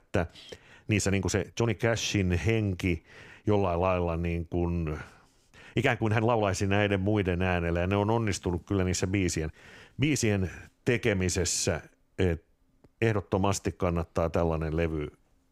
niissä niin kuin se Johnny Cashin henki jollain lailla niin kuin ikään kuin hän laulaisi näiden muiden äänellä ja ne on onnistunut kyllä niissä biisien, biisien tekemisessä, Et ehdottomasti kannattaa tällainen levy